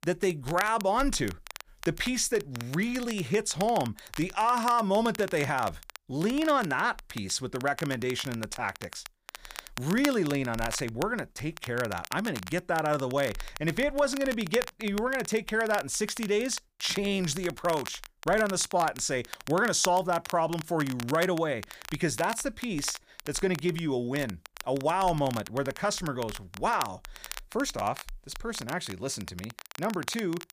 that they grab onto, the piece that really hits home, the aha moment that they have. Lean on that piece with the recommendation and the tactics. Really lean on that. Say, "We're going to take care of that. I'm going to get that out of the way." And if it wasn't going to be get if you we're going to take care of that in 60 days, change the approach right on the spot and say, "We're going to solve that problem for you right away because that's the piece that's going to give you a win." A wow moment where the customer goes, Wow. First off, this person actually listened to me. Number two,